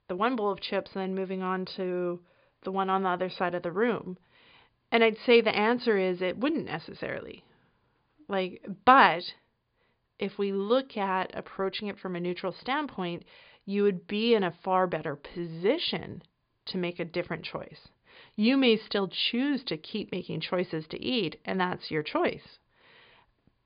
the one bowl of chips and then moving on to? the one on the other side of the room and i'd say the answer is it wouldn't necessarily like but if we look at approaching it from a neutral standpoint you would be in a far better position to make a different choice you may still choose to keep making choices to eat and that's your choice